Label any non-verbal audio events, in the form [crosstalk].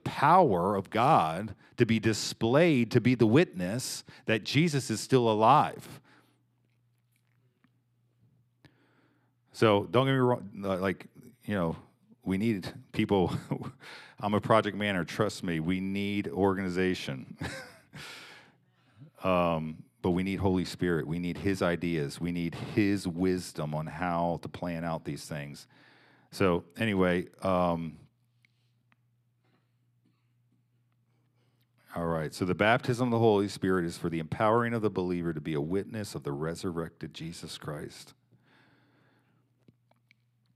power of God to be displayed to be the witness that Jesus is still alive. So, don't get me wrong, like you know, we need people. [laughs] I'm a project manager. Trust me. We need organization, [laughs] um, but we need Holy Spirit. We need His ideas. We need His wisdom on how to plan out these things. So, anyway, um, all right. So, the baptism of the Holy Spirit is for the empowering of the believer to be a witness of the resurrected Jesus Christ,